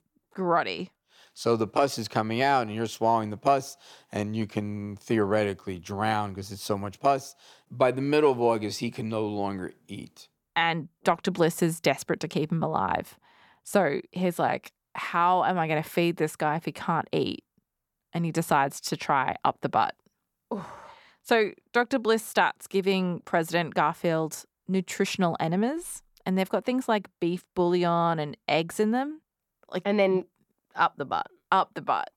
grotty. So the pus is coming out, and you're swallowing the pus, and you can theoretically drown because it's so much pus. By the middle of August, he can no longer eat. And Doctor Bliss is desperate to keep him alive, so he's like, "How am I going to feed this guy if he can't eat?" And he decides to try up the butt. so Doctor Bliss starts giving President Garfield nutritional enemas, and they've got things like beef bouillon and eggs in them. Like, and then. Up the butt, up the butt,